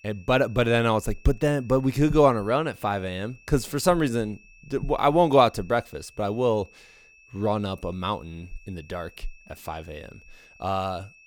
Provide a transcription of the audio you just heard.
and but but then I was like, "But then, but we could go on a run at five a.m. because for some reason." I won't go out to breakfast, but I will run up a mountain in the dark at 5 a.m. Uh